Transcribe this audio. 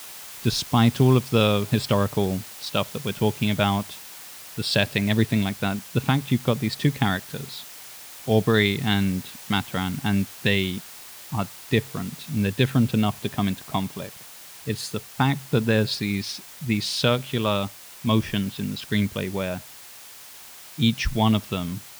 despite all of the historical stuff that we're talking about, the setting, everything like that. The fact you've got these two characters, Aubrey and Mataran, and they different and they're different enough to come into conflict it's the fact that there's these these circular motions in the screenplay where each one of them